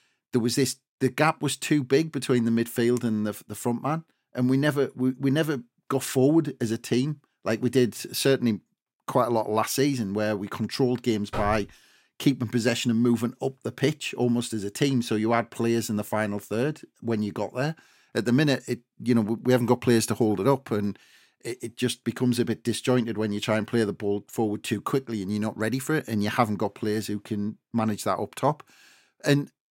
there was this the gap was too big between the midfield and the, the front man and we never we, we never got forward as a team like we did certainly quite a lot last season where we controlled games by keeping possession and moving up the pitch almost as a team so you had players in the final third when you got there at the minute it you know we haven't got players to hold it up and it, it just becomes a bit disjointed when you try and play the ball forward too quickly and you're not ready for it and you haven't got players who can manage that up top and